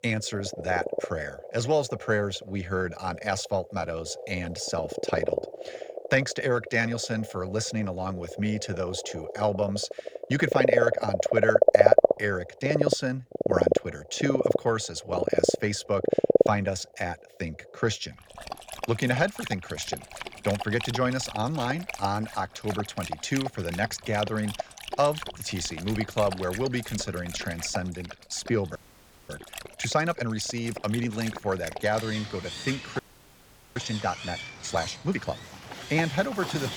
answers that prayer, as well as the prayers we heard on Asphalt Meadows and Self Titled. Thanks to Eric Danielson for listening along with me to those two albums. You can find Eric on Twitter at Eric Danielson. We're on Twitter too, of course, as well as Facebook. Find us at Think Christian. Looking ahead for Think Christian, don't forget to join us online on October 22 for the next gathering of the TC Movie Club, where we'll be considering Transcendent Spielberg. To sign up and receive a meeting link for that gathering, go to thinkchristian.net slash movie club and head over to the